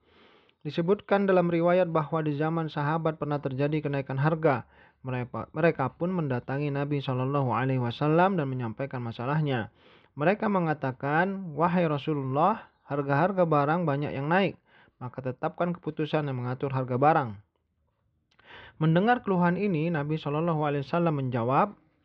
Disebutkan dalam riwayat bahwa di zaman sahabat pernah terjadi kenaikan harga. Mereka pun mendatangi Nabi Sallallahu Alaihi Wasallam dan menyampaikan masalahnya. Mereka mengatakan, "Wahai Rasulullah, harga-harga barang banyak yang naik." maka tetapkan keputusan yang mengatur harga barang. Mendengar keluhan ini, Nabi SAW menjawab,